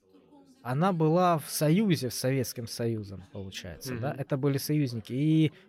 она была в союзе с Советским Союзом, получается. Mm-hmm. Да? Это были союзники. И